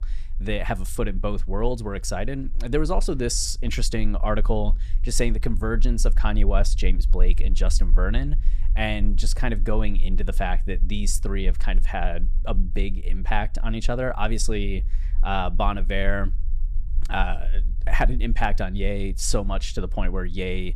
that have a foot in both worlds were excited. There was also this interesting article just saying the convergence of Kanye West, James Blake, and Justin Vernon, and just kind of going into the fact that these three have kind of had a big impact on each other. Obviously, uh, Bon Iver uh, had an impact on Ye so much to the point where Ye